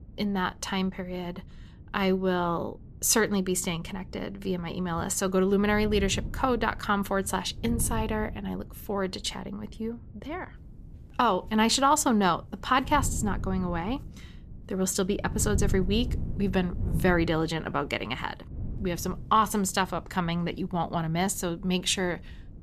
in that time period, I will certainly be staying connected via my email list. So go to luminaryleadershipco.com forward slash insider, and I look forward to chatting with you there. Oh, and I should also note, the podcast is not going away. There will still be episodes every week. We've been very diligent about getting ahead. We have some awesome stuff upcoming that you won't wanna miss. So make sure